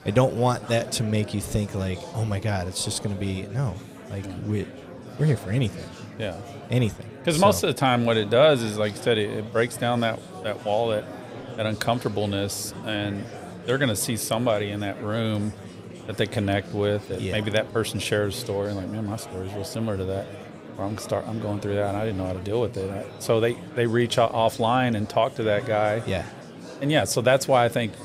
i don't want that to make you think like oh my god it's just going to be no like yeah. we, we're here for anything yeah anything because so. most of the time what it does is like you said it breaks down that that wall that, that uncomfortableness and they're going to see somebody in that room that they connect with, and yeah. maybe that person shares a story, and like, man, my story is real similar to that. Or I'm start, I'm going through that, and I didn't know how to deal with it. I, so they, they reach out offline and talk to that guy. Yeah, and yeah, so that's why I think,